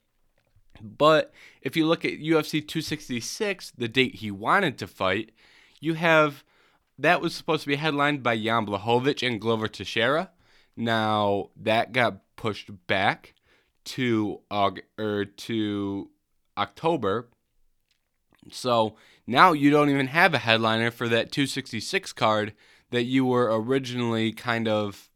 but if you look at UFC 266 the date he wanted to fight you have that was supposed to be headlined by Jan Blahovich and Glover Teixeira now that got pushed back to or to October so now you don't even have a headliner for that 266 card that you were originally kind of,